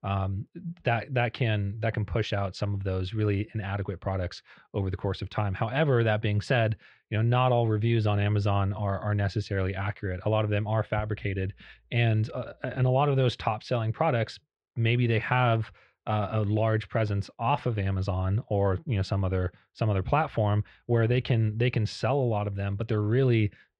that can that can push out some of those really inadequate products over the course of time however that being said you know not all reviews on amazon are are necessarily accurate a lot of them are fabricated and uh, and a lot of those top selling products maybe they have uh, a large presence off of amazon or you know some other some other platform where they can they can sell a lot of them but they're really